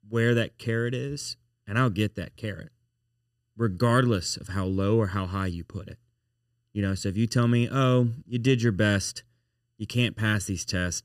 where that carrot is, and I'll get that carrot, regardless of how low or how high you put it. You know, so if you tell me, "Oh, you did your best, you can't pass these